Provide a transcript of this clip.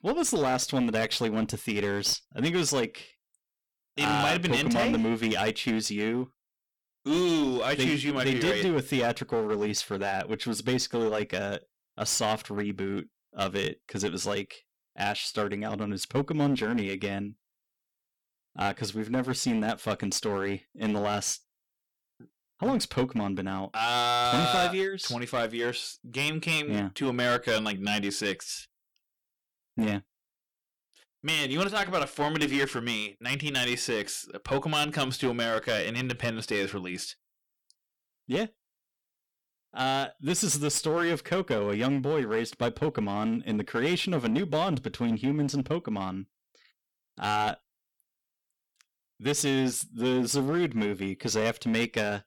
what was the last one that actually went to theaters? I think it was like it uh, might have been Pokemon Entei? the movie. I choose you ooh i they, choose you my they favorite. did do a theatrical release for that which was basically like a, a soft reboot of it because it was like ash starting out on his pokemon journey again uh because we've never seen that fucking story in the last how long's pokemon been out uh, 25 years 25 years game came yeah. to america in like 96 yeah Man, you want to talk about a formative year for me? Nineteen ninety-six, Pokemon comes to America, and Independence Day is released. Yeah. Uh this is the story of Coco, a young boy raised by Pokemon, in the creation of a new bond between humans and Pokemon. Uh this is the Zerud movie because I have to make a